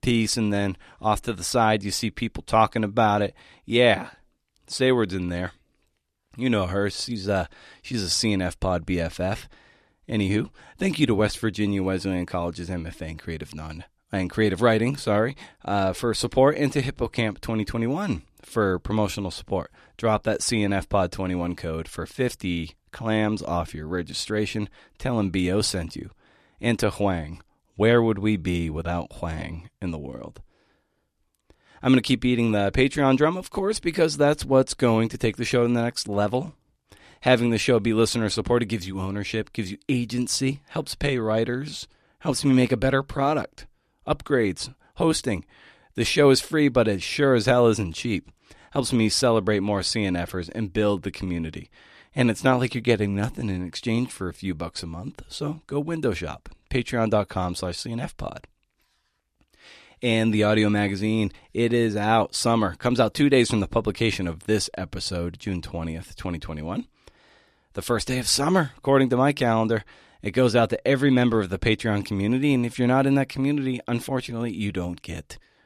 piece, and then off to the side you see people talking about it. Yeah. Sayward's in there. You know her. She's a, she's a CNF pod BFF. Anywho, thank you to West Virginia Wesleyan College's MFA and creative non, and creative writing, sorry, uh, for support into Hippocamp 2021 for promotional support. Drop that CNF pod 21 code for 50 clams off your registration. Tell him BO sent you into Huang. Where would we be without Huang in the world? I'm going to keep eating the Patreon drum, of course, because that's what's going to take the show to the next level. Having the show be listener supported gives you ownership, gives you agency, helps pay writers, helps me make a better product, upgrades, hosting. The show is free, but it sure as hell isn't cheap. Helps me celebrate more CNFers and build the community. And it's not like you're getting nothing in exchange for a few bucks a month. So go window shop, patreon.com slash cnfpod. And the audio magazine. It is out summer. Comes out two days from the publication of this episode, June 20th, 2021. The first day of summer, according to my calendar, it goes out to every member of the Patreon community. And if you're not in that community, unfortunately, you don't get